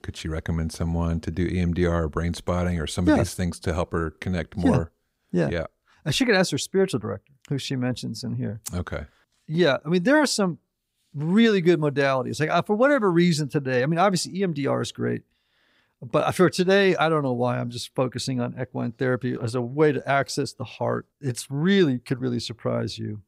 could she recommend someone to do EMDR, or brain spotting, or some yeah. of these things to help her connect more? Yeah. yeah, yeah. she could ask her spiritual director, who she mentions in here. Okay. Yeah, I mean there are some really good modalities. Like uh, for whatever reason today, I mean obviously EMDR is great. But for today, I don't know why I'm just focusing on equine therapy as a way to access the heart. It's really could really surprise you.